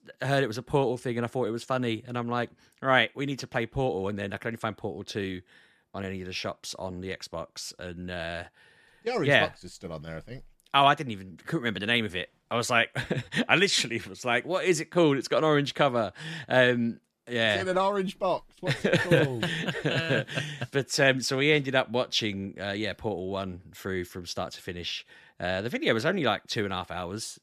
heard it was a portal thing and i thought it was funny and i'm like All "Right, we need to play portal and then i can only find portal 2 on any of the shops on the xbox and uh, the orange yeah. box is still on there i think oh i didn't even couldn't remember the name of it i was like i literally was like what is it called it's got an orange cover Um yeah in an orange box What's it called? but um so we ended up watching uh yeah portal one through from start to finish uh the video was only like two and a half hours